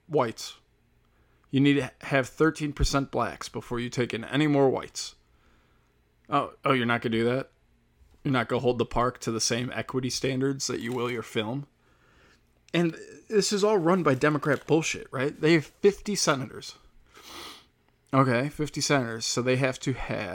whites. You need to have 13% blacks before you take in any more whites. Oh, oh, you're not going to do that. You're not going to hold the park to the same equity standards that you will your film. And this is all run by Democrat bullshit, right? They have 50 senators. Okay, 50 senators. So they have to